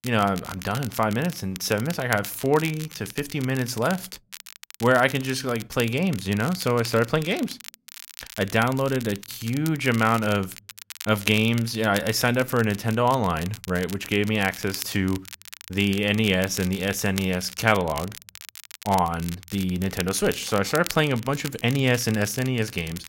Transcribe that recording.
you know I'm, I'm done in five minutes and seven minutes I have forty to fifty minutes left where I can just like play games you know so I started playing games I downloaded a huge amount of of games yeah I, I signed up for a Nintendo Online right which gave me access to the NES and the SNES catalog on the Nintendo Switch so I started playing a bunch of NES and SNES games